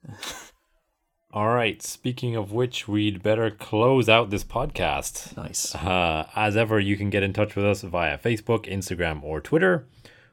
All right. Speaking of which, we'd better close out this podcast. Nice. Uh, as ever, you can get in touch with us via Facebook, Instagram, or Twitter,